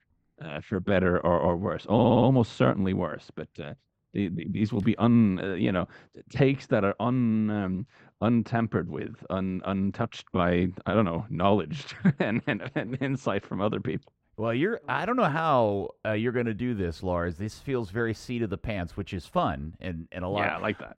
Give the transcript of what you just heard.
uh, for better or, or worse almost certainly worse but uh, the, the, these will be un uh, you know takes that are un, um, untampered with un, untouched by i don't know knowledge and, and, and insight from other people well, you're—I don't know how uh, you're going to do this, Lars. This feels very seat of the pants, which is fun and, and a lot. Yeah, of, I like that